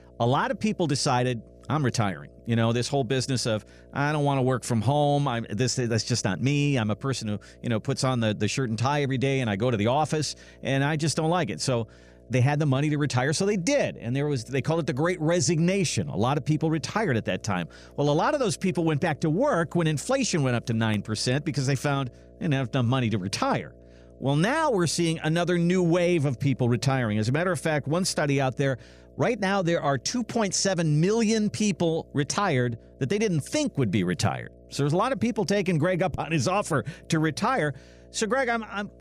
a lot of people decided, I'm retiring. You know, this whole business of I don't want to work from home. I'm this that's just not me. I'm a person who, you know, puts on the, the shirt and tie every day and I go to the office, and I just don't like it. So they had the money to retire so they did and there was they called it the great resignation a lot of people retired at that time well a lot of those people went back to work when inflation went up to 9% because they found they didn't have enough money to retire well now we're seeing another new wave of people retiring as a matter of fact one study out there right now there are 2.7 million people retired that they didn't think would be retired so there's a lot of people taking greg up on his offer to retire so Greg, I I